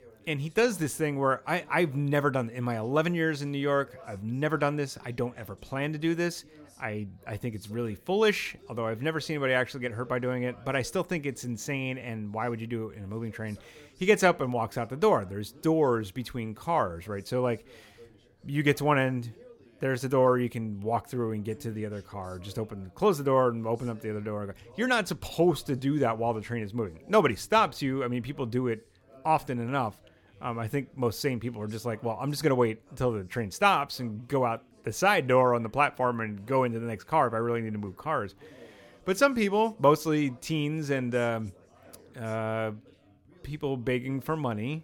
and he does this thing where i i've never done in my 11 years in new york i've never done this i don't ever plan to do this I I think it's really foolish. Although I've never seen anybody actually get hurt by doing it, but I still think it's insane. And why would you do it in a moving train? He gets up and walks out the door. There's doors between cars, right? So like, you get to one end, there's a the door. You can walk through and get to the other car. Just open, close the door, and open up the other door. You're not supposed to do that while the train is moving. Nobody stops you. I mean, people do it often enough. Um, I think most sane people are just like, well, I'm just gonna wait until the train stops and go out. The side door on the platform and go into the next car if I really need to move cars. But some people, mostly teens and uh, uh, people begging for money